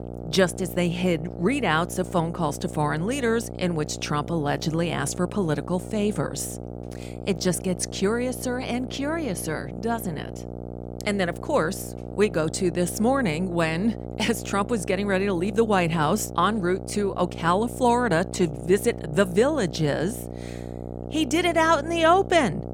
Just as they hid readouts of phone calls to foreign leaders in which Trump allegedly asked for political favors. It just gets curiouser and curiouser, doesn't it? And then, of course, we go to this morning when, as Trump was getting ready to leave the White House en route to Ocala, Florida to visit the villages, he did it out in the open.